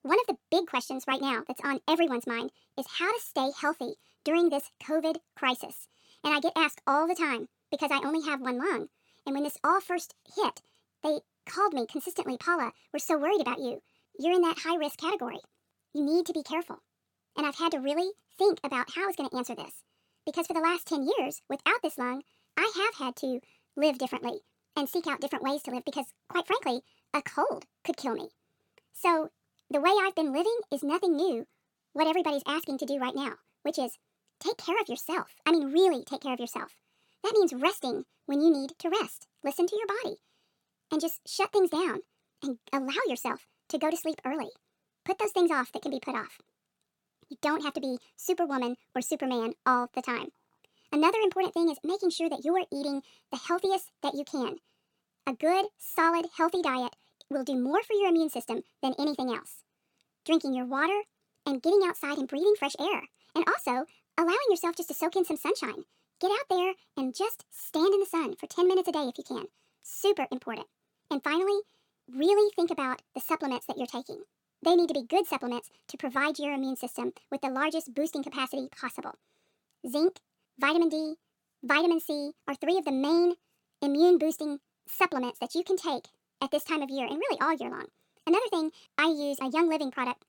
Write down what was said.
One of the big questions right now that's on everyone's mind is how to stay healthy during this COVID. Crisis, and I get asked all the time because I only have one lung. And when this all first hit, they called me consistently, Paula, we're so worried about you. You're in that high risk category. You need to be careful. And I've had to really think about how I was going to answer this because for the last 10 years without this lung, I have had to live differently. And seek out different ways to live because, quite frankly, a cold could kill me. So, the way I've been living is nothing new, what everybody's asking to do right now, which is take care of yourself. I mean, really take care of yourself. That means resting when you need to rest, listen to your body, and just shut things down and allow yourself to go to sleep early. Put those things off that can be put off. You don't have to be superwoman or superman all the time. Another important thing is making sure that you are eating the healthiest that you can. A good, solid, healthy diet will do more for your immune system than anything else. Drinking your water and getting outside and breathing fresh air, and also. Allowing yourself just to soak in some sunshine. Get out there and just stand in the sun for 10 minutes a day if you can. Super important. And finally, really think about the supplements that you're taking. They need to be good supplements to provide your immune system with the largest boosting capacity possible. Zinc, vitamin D, vitamin C are three of the main. Immune boosting supplements that you can take at this time of year and really all year long. Another thing, I use a Young Living product